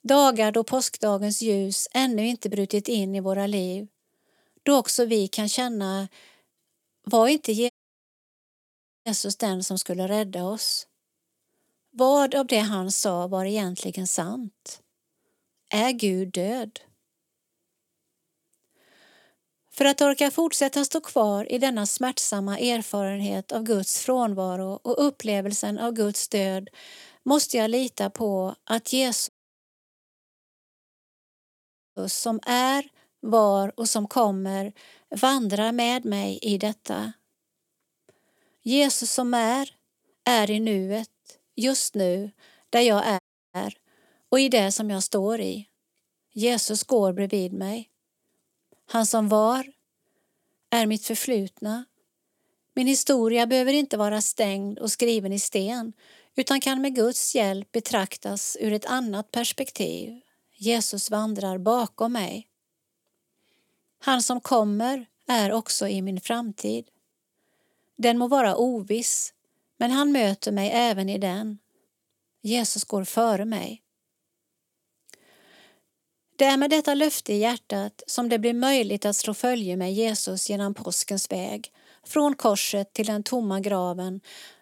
Dagar då påskdagens ljus ännu inte brutit in i våra liv då också vi kan känna Var inte Jesus den som skulle rädda oss? Vad av det han sa var egentligen sant? Är Gud död? För att orka fortsätta stå kvar i denna smärtsamma erfarenhet av Guds frånvaro och upplevelsen av Guds död måste jag lita på att Jesus som är, var och som kommer vandrar med mig i detta. Jesus som är, är i nuet, just nu, där jag är och i det som jag står i. Jesus går bredvid mig. Han som var, är mitt förflutna. Min historia behöver inte vara stängd och skriven i sten, utan kan med Guds hjälp betraktas ur ett annat perspektiv. Jesus vandrar bakom mig. Han som kommer är också i min framtid. Den må vara oviss, men han möter mig även i den. Jesus går före mig. Det är med detta löfte i hjärtat som det blir möjligt att slå följe med Jesus genom påskens väg från korset till den tomma graven